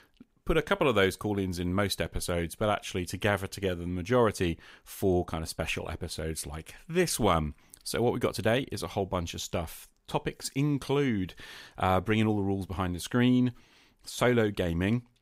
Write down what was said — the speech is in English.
put a couple of those call-ins in most episodes but actually to gather together the majority for kind of special episodes like this one so what we got today is a whole bunch of stuff topics include uh, bringing all the rules behind the screen solo gaming